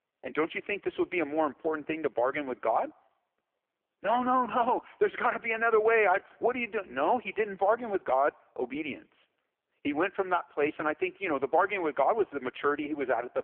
And don't you think this would be a more important thing to bargain with God? No, no, no. There's got to be another way. I, what are you doing? No, he didn't bargain with God. Obedience. He went from that place and I think, you know, the bargain with God was the maturity he was at at the